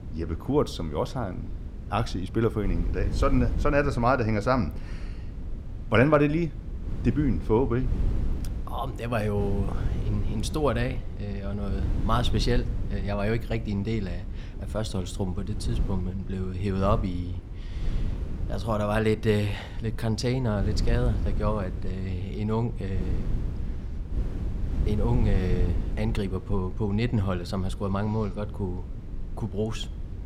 Jeppe Kurt, som jo også har en aktie i Spillerforeningen i dag. Sådan, sådan, er der så meget, der hænger sammen. Hvordan var det lige, debuten for OB? Åh, oh, det var jo en, en, stor dag, og noget meget specielt. Jeg var jo ikke rigtig en del af, af på det tidspunkt, men blev hævet op i, jeg tror der var lidt uh, lidt og lidt skader, der gjorde at uh, en ung uh, en ung uh, angriber på på 19 holdet som har scoret mange mål godt kunne, kunne bruges.